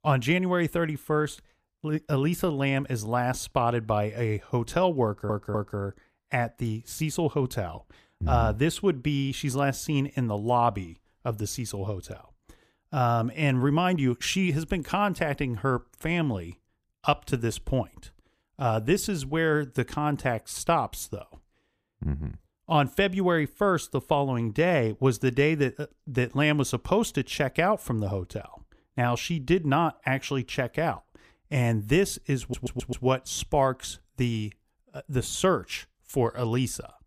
on january 31st Le- elisa lamb is last spotted by a hotel worker at the cecil hotel mm-hmm. Uh, this would be she's last seen in the lobby of the cecil hotel um, and remind you, she has been contacting her family up to this point. Uh, this is where the contact stops, though. Mm-hmm. On February 1st, the following day was the day that uh, that Lam was supposed to check out from the hotel. Now, she did not actually check out. And this is what sparks the, uh, the search for Elisa.